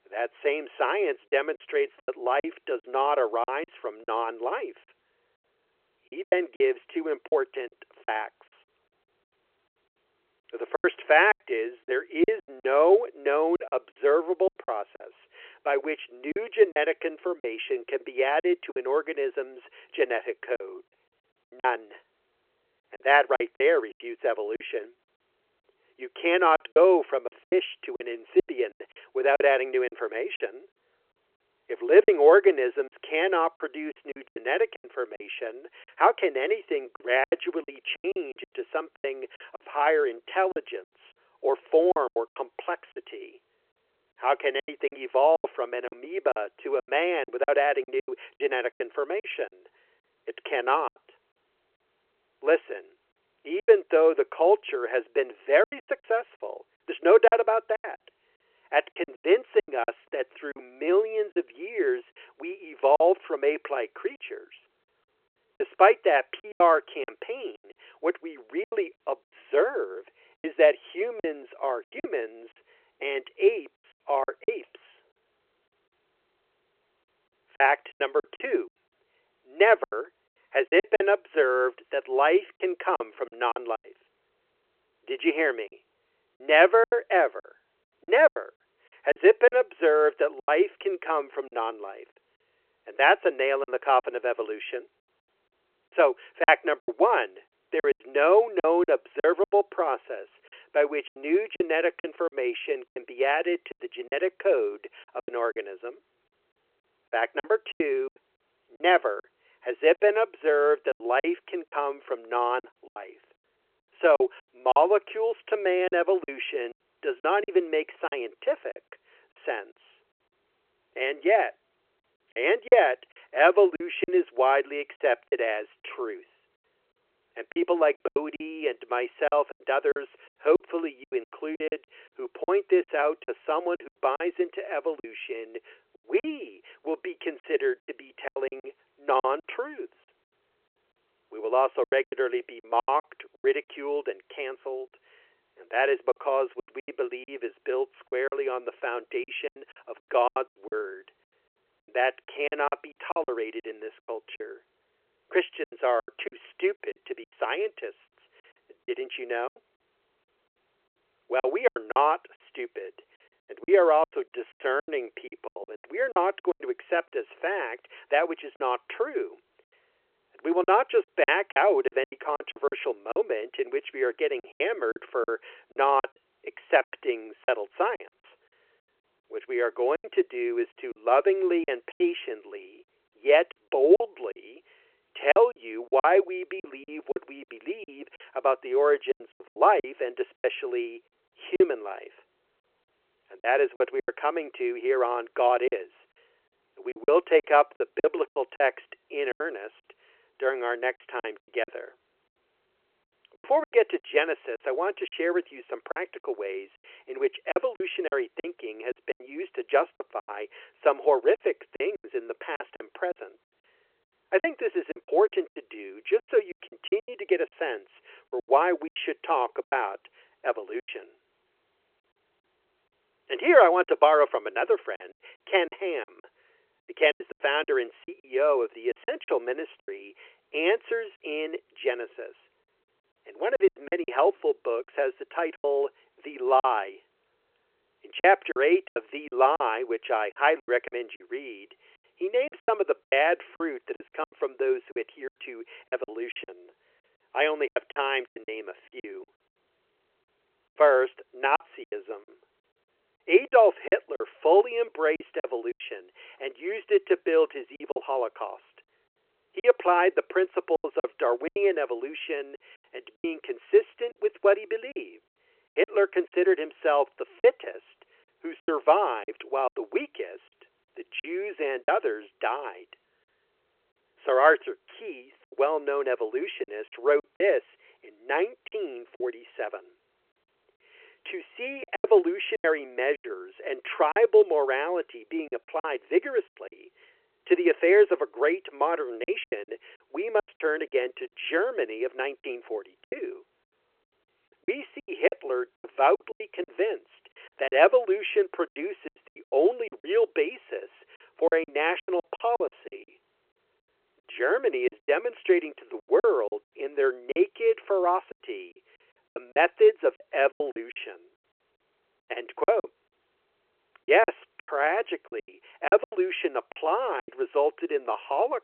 That same science demonstrates that life does not arise from non life. He then gives two important facts. The first fact is there is no known observable process by which new genetic information can be added to an organism's genetic code none and that right there refutes evolution you cannot go from a fish to an amphibian without adding new information if living organisms cannot produce new genetic information, how can anything gradually change into something of higher intelligence or form or complexity? How can anything evolve from an amoeba to a man without adding new genetic information? It cannot. Listen, even though the culture has been very successful, there's no doubt about that. At convincing us that through millions of years we evolved from ape like creatures. Despite that PR campaign, what we really observe is that humans are humans and apes are apes. Fact number two Never has it been observed that life can come from non life. Did you hear me? Never, ever, never. Has it been observed that life can come from non life? And that's a nail in the coffin of evolution. So, fact number one, there is no known observable process by which new genetic information can be added to the genetic code of an organism. Fact number two, never has it been observed that life can come from non life. So, molecules to man evolution. Does not even make scientific sense. And yet, and yet, evolution is widely accepted as truth. And people like Bodhi and myself and others, hopefully you included, who point this out to someone who buys into evolution, we will be considered to be telling non truths. We will also regularly be mocked, ridiculed, and canceled. And that is because what we believe is built squarely on the foundation of God's Word. And that cannot be tolerated in this culture. Christians are too stupid to be scientists. Didn't you know? Well, we are not stupid. And we are also discerning people. And we are not going to accept as fact that which is not true. And we will not just back out of any controversial moment in which we are getting hammered for not accepting settled science. What we are going to do is to lovingly and patiently, yet boldly, tell you why we believe what we believe about the origins of life and especially human life. And that is what we are coming to here on God Is. We will take up the biblical text in earnest. During our next time together, before we get to Genesis, I want to share with you some practical ways in which evolutionary thinking has been used to justify some horrific things in the past and present. I think this is important to do just so you continue to get a sense for why we should talk about evolution. And here I want to borrow from another friend, Ken Ham. Ken is the founder and CEO of the Essential Ministry Answers in Genesis. And one of his many helpful books has the title The Lie. In chapter 8 of The Lie, which I highly recommend you read, he names some of the bad fruit that has come from those who adhere to evolution. I only have time to name a few. First, Nazism Adolf Hitler fully embraced evolution and used it to build his evil Holocaust. He applied the principles of Darwinian evolution, and being consistent with what he believed, Hitler considered himself the fittest who survived while the weakest, the Jews and others, died. Sir Arthur Keith, the well known evolutionist, wrote this in 1947. To see evolutionary measures and tribal morality being applied vigorously to the affairs of a great modern nation, we must turn again to Germany of 1942. We see Hitler devoutly convinced that evolution produces the only real basis for a national policy. Germany is demonstrating to the world in their naked ferocity. The methods of evolution. Yes, tragically, evolution applied resulted in the